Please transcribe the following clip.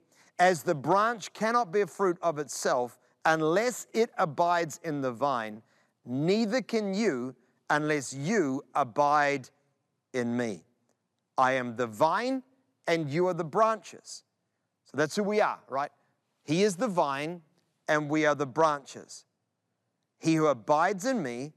As the branch cannot bear fruit of itself unless it abides in the vine, neither can you unless you abide in me. I am the vine and you are the branches. So that's who we are, right? He is the vine and we are the branches. He who abides in me